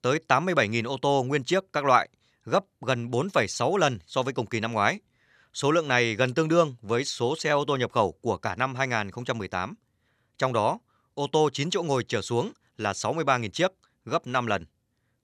tới 87.000 ô tô nguyên chiếc các loại, gấp gần 4,6 lần so với cùng kỳ năm ngoái. Số lượng này gần tương đương với số xe ô tô nhập khẩu của cả năm 2018. Trong đó, ô tô 9 chỗ ngồi trở xuống là 63.000 chiếc, gấp 5 lần.